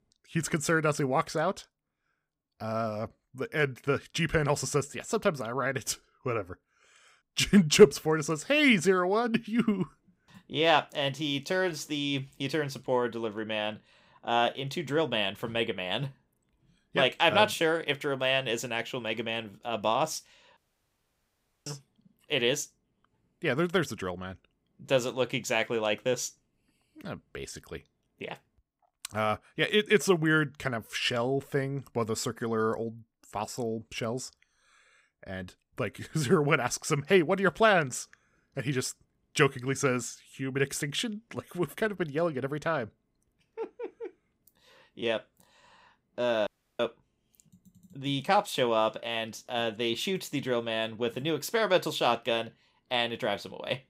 He's concerned as he walks out. Uh, and the G-Pen also says, yeah, sometimes I write it. Whatever. Jin jumps forward and says, hey, Zero-One, you! Yeah, and he turns the... he turns to poor Delivery Man... Uh, into Drill Man from Mega Man. Yep, like, I'm not uh, sure if Drill Man is an actual Mega Man uh, boss, imagine it is. It is. Yeah, there, there's a the Drill Man. Does it look exactly like this? Uh, basically. Yeah. Uh, yeah, it, it's a weird kind of shell thing, one of the circular old fossil shells. And, like, Zero One asks him, hey, what are your plans? And he just jokingly says, human extinction? Like, we've kind of been yelling it every time. Yep. Uh, the cops show up and uh, they shoot the drill man with a new experimental shotgun, and it drives him away.